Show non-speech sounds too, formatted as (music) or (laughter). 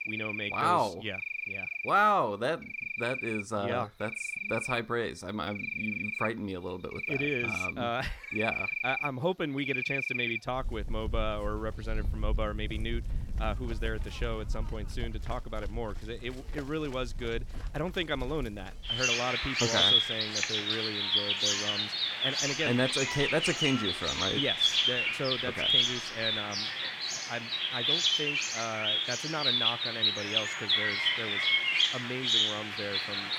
we know make. Wow, those, yeah. Yeah. Wow. that That is, uh, yeah. that's, that's high praise. I'm, i you, you frightened me a little bit with that. It is. Um, uh, yeah. (laughs) I'm hoping we get a chance to maybe talk with MOBA or a representative from MOBA or maybe Newt, uh, who was there at the show at some point soon to talk about it more because it, it, it really was good. I don't think I'm alone in that. I heard a lot of people okay. also saying that they really enjoyed their rums. And, and again, and that's a, can- that's a cane juice rum, right? Yes. That, so that's okay. cane juice. And, um, I'm I don't think uh that's not a knock on anybody else because there's there was amazing rums there from